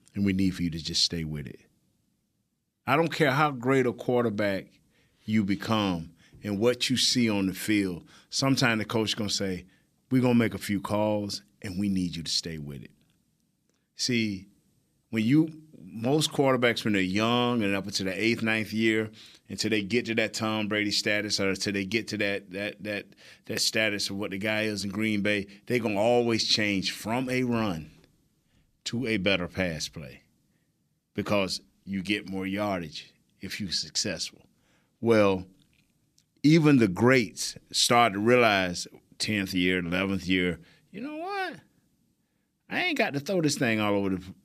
and we need for you to just stay with it." I don't care how great a quarterback you become and what you see on the field. Sometimes the coach going to say. We're gonna make a few calls and we need you to stay with it. See, when you most quarterbacks when they're young and up until the eighth, ninth year, until they get to that Tom Brady status, or until they get to that that that that status of what the guy is in Green Bay, they're gonna always change from a run to a better pass play. Because you get more yardage if you're successful. Well, even the greats start to realize Tenth year, eleventh year. You know what? I ain't got to throw this thing all over the,